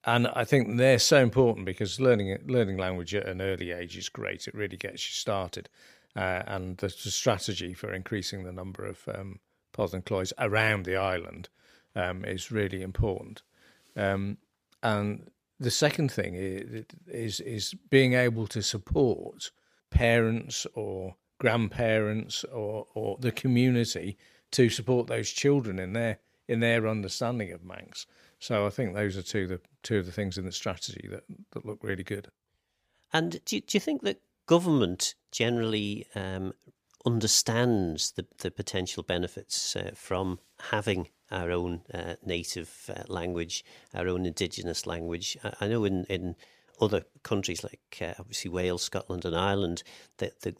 and I think they're so important because learning learning language at an early age is great. It really gets you started, uh, and the, the strategy for increasing the number of um, Paws and Cloys around the island um, is really important. Um, and the second thing is is, is being able to support parents or grandparents or or the community to support those children in their in their understanding of manx so i think those are two of the two of the things in the strategy that that look really good and do you, do you think that government generally um understands the, the potential benefits uh, from having our own uh, native uh, language our own indigenous language i, I know in in other countries like uh, obviously Wales, Scotland, and Ireland, the, the